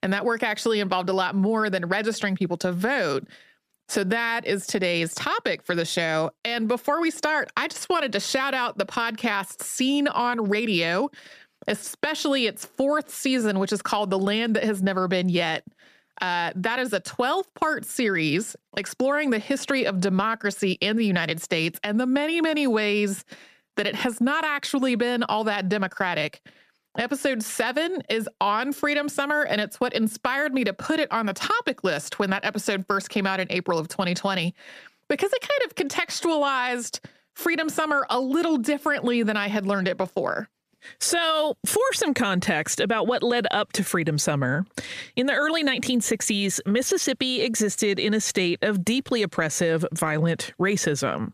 And that work actually involved a lot more than registering people to vote. So, that is today's topic for the show. And before we start, I just wanted to shout out the podcast Seen on Radio, especially its fourth season, which is called The Land That Has Never Been Yet. Uh, that is a 12 part series exploring the history of democracy in the United States and the many, many ways that it has not actually been all that democratic. Episode seven is on Freedom Summer, and it's what inspired me to put it on the topic list when that episode first came out in April of 2020, because it kind of contextualized Freedom Summer a little differently than I had learned it before. So, for some context about what led up to Freedom Summer, in the early 1960s, Mississippi existed in a state of deeply oppressive, violent racism.